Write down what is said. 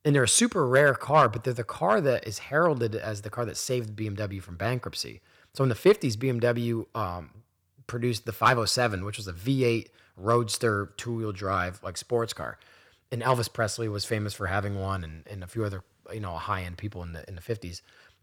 and they're a super rare car but they're the car that is heralded as the car that saved bmw from bankruptcy so in the 50s bmw um, produced the 507 which was a v8 roadster two-wheel drive like sports car and elvis presley was famous for having one and, and a few other you know, high-end people in the, in the 50s